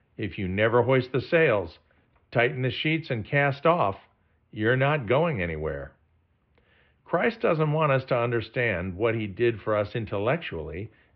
if you never hoist the sails tighten the sheets and cast off you're not going anywhere christ doesn't want us to understand what he did for us intellectually